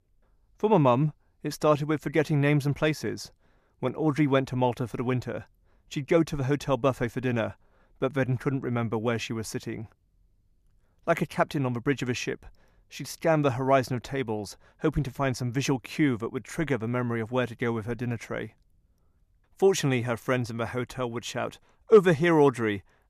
For my mum, it started with forgetting names and places. When Audrey went to Malta for the winter, she'd go to the hotel buffet for dinner, but then couldn't remember where she was sitting. Like a captain on the bridge of a ship, She'd scan the horizon of tables, hoping to find some visual cue that would trigger the memory of where to go with her dinner tray. Fortunately, her friends in the hotel would shout, Over here, Audrey!